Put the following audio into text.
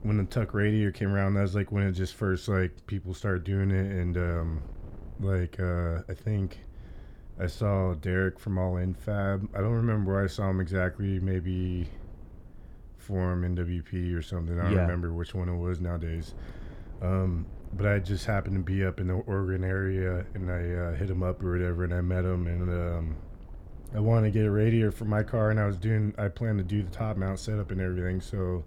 when the Tuck Radio came around, that was like when it just first like people started doing it and um like uh I think I saw Derek from All In Fab. I don't remember where I saw him exactly, maybe for N W P or something. I don't yeah. remember which one it was nowadays. Um, but I just happened to be up in the Oregon area and I uh hit him up or whatever and I met him and um I wanted to get a radiator for my car and I was doing I plan to do the top mount setup and everything so